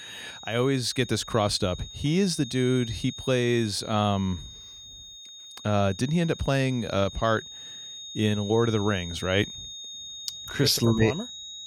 I always get this crossed up. He is the dude. He plays. um uh Didn't he end up playing a part in Lord of the Rings, right? Christopher, Christopher P- Plummer?